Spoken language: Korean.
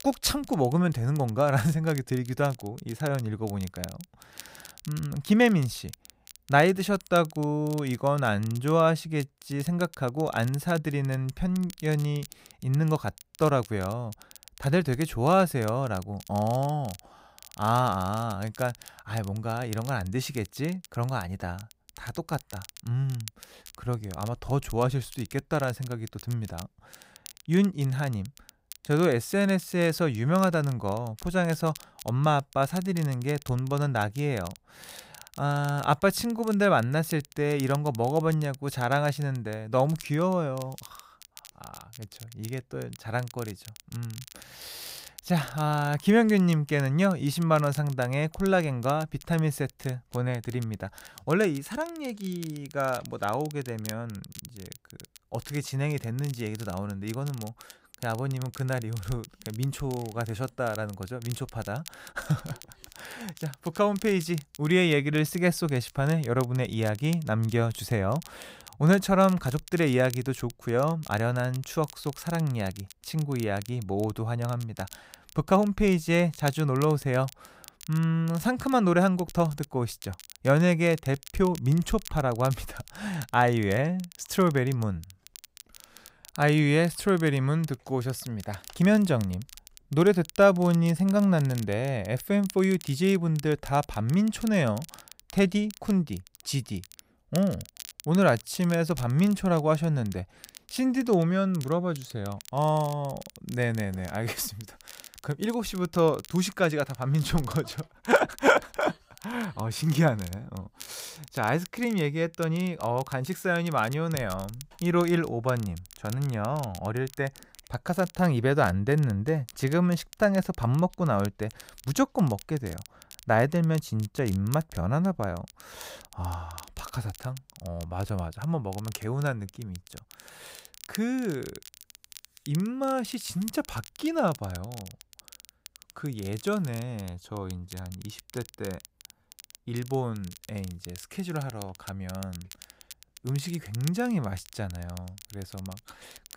참고 먹으면 되는 건가? 라는 생각이 들기도 하고, 이 사연 읽어보니까요. 음, 김혜민 씨. 나이 드셨다고 이건 안 좋아하시겠지 생각하고 안 사드리는 편견이 있는 것 같더라고요. 다들 되게 좋아하세요. 라고. 어... 아, 아, 그러니까, 아 뭔가 이런 건안 드시겠지? 그런 거 아니다. 다 똑같다. 음, 그러게요. 아마 더 좋아하실 수도 있겠다라는 생각이 또 듭니다. 윤인하님, 저도 SNS에서 유명하다는 거 포장해서 엄마 아빠 사드리는 게돈 버는 낙이에요. 아, 아빠 친구분들 만났을 때 이런 거 먹어봤냐고 자랑하시는데 너무 귀여워요. 아, 그렇죠. 이게 또 자랑거리죠. 음. 자, 아, 김현균님께는요, 20만원 상당의 콜라겐과 비타민 세트 보내드립니다. 원래 이 사랑 얘기가 뭐 나오게 되면, 이제 그, 어떻게 진행이 됐는지 얘기도 나오는데, 이거는 뭐, 그냥 아버님은 그날 이후로 그냥 민초가 되셨다라는 거죠. 민초파다. 자, 북화 홈페이지, 우리의 얘기를 쓰겠소 게시판에 여러분의 이야기 남겨주세요. 오늘처럼 가족들의 이야기도 좋고요 아련한 추억 속 사랑 이야기, 친구 이야기 모두 환영합니다. 북카 홈페이지에 자주 놀러 오세요. 음, 상큼한 노래 한곡더 듣고 오시죠. 연예계 대표 민초파라고 합니다. 아이유의 스트로베리문, 아이유의 스트로베리문 듣고 오셨습니다. 김현정님, 노래 듣다 보니 생각났는데 fm4u dj 분들 다 반민초네요. 테디, 쿤디, 지디, 오. 오늘 아침에서 반민초라고 하셨는데, 신디도 오면 물어봐 주세요. 어, 네네네, 알겠습니다. 그럼 7시부터 2시까지가 다 반민초인 거죠. 어, 신기하네. 어. 자, 아이스크림 얘기했더니, 어, 간식 사연이 많이 오네요. 1515번님, 저는요, 어릴 때박하사탕 입에도 안 됐는데, 지금은 식당에서 밥 먹고 나올 때, 무조건 먹게 돼요. 나이 들면 진짜 입맛 변하나 봐요. 아 바카사탕? 어 맞아 맞아. 한번 먹으면 개운한 느낌이 있죠. 그 입맛이 진짜 바뀌나 봐요. 그 예전에 저 이제 한 20대 때 일본에 이제 스케줄 하러 가면 음식이 굉장히 맛있잖아요. 그래서 막